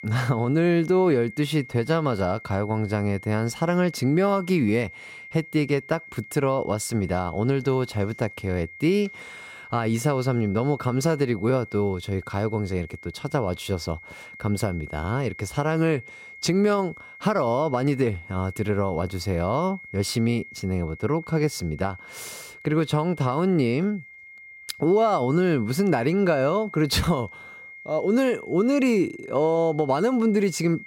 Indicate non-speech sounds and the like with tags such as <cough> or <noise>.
<laughs> 오늘도 12시 되자마자 가요광장에 대한 사랑을 증명하기 위해 해띠에게 딱 붙으러 왔습니다. 오늘도 잘 부탁해요, 해띠. 아, 2453님, 너무 감사드리고요. 또, 저희 가요광장 이렇게 또 찾아와 주셔서 감사합니다. 이렇게 사랑을 증명하러 많이들, 어, 들으러 와주세요. 열심히 진행해 보도록 하겠습니다. 그리고 정다운님, 우와, 오늘 무슨 날인가요? 그렇죠. 아, 오늘, 오늘이, 어, 뭐, 많은 분들이 지금